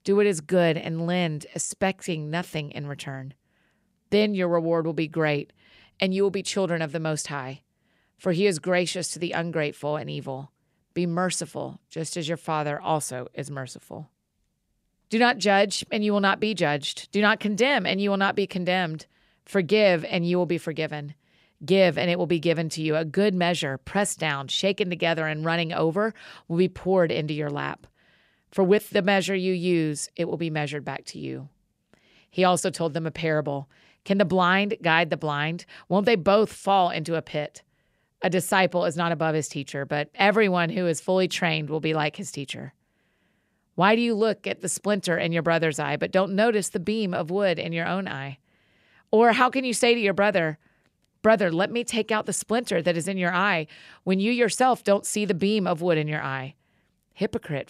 Do what is good and lend, expecting nothing in return. Then your reward will be great, and you will be children of the Most High. For He is gracious to the ungrateful and evil. Be merciful, just as your Father also is merciful. Do not judge, and you will not be judged. Do not condemn, and you will not be condemned. Forgive, and you will be forgiven. Give, and it will be given to you. A good measure, pressed down, shaken together, and running over, will be poured into your lap. For with the measure you use, it will be measured back to you. He also told them a parable Can the blind guide the blind? Won't they both fall into a pit? A disciple is not above his teacher, but everyone who is fully trained will be like his teacher. Why do you look at the splinter in your brother's eye, but don't notice the beam of wood in your own eye? Or how can you say to your brother, Brother, let me take out the splinter that is in your eye, when you yourself don't see the beam of wood in your eye? Hypocrite,